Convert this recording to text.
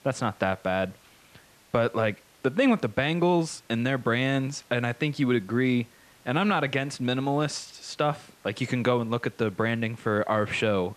that's not that bad." But like the thing with the Bengals and their brands, and I think you would agree, and I'm not against minimalist stuff. Like you can go and look at the branding for our show